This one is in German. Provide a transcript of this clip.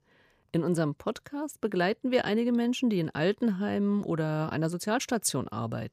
In unserem Podcast begleiten wir einige Menschen, die in Altenheimen oder einer Sozialstation